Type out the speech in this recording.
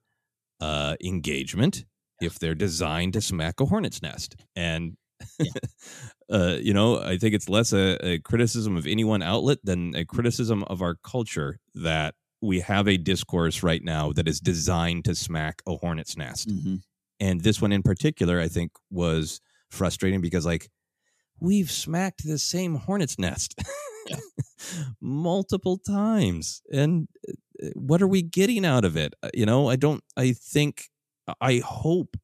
Uh, engagement if they're designed to smack a hornet's nest. And, yeah. uh, you know, I think it's less a, a criticism of any one outlet than a criticism of our culture that we have a discourse right now that is designed to smack a hornet's nest. Mm-hmm. And this one in particular, I think, was frustrating because, like, we've smacked the same hornet's nest. Yeah. multiple times and what are we getting out of it you know i don't i think i hope